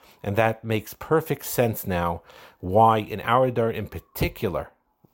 and that makes perfect sense now. Why in our Dar in particular,